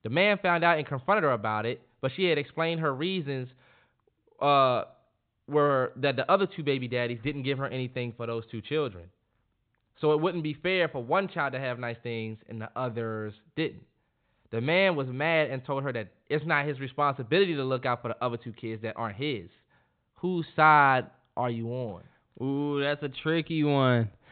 The man found out and confronted her about it, but she had explained her reasons. Uh were that the other two baby daddies didn't give her anything for those two children. So it wouldn't be fair for one child to have nice things and the others didn't. The man was mad and told her that it's not his responsibility to look out for the other two kids that aren't his. Whose side are you on? Ooh, that's a tricky one.